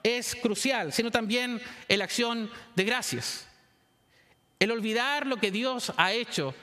es crucial, sino también la acción de gracias. El olvidar lo que Dios ha hecho